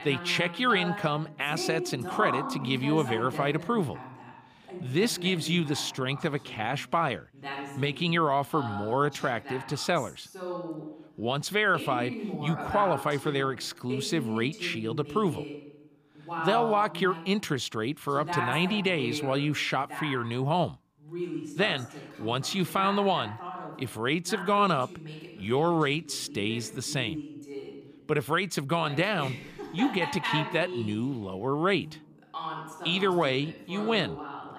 They check your income, assets, and credit to give you a verified approval. This gives you the strength of a cash buyer, making your offer more attractive to sellers. Once verified, you qualify for their exclusive Rate Shield approval. They'll lock your interest rate for up to 90 days while you shop for your new home. Then, once you've found the one, if rates have gone up, your rate stays the same. But if rates have gone down, you get to keep that new lower rate. Either way, you win.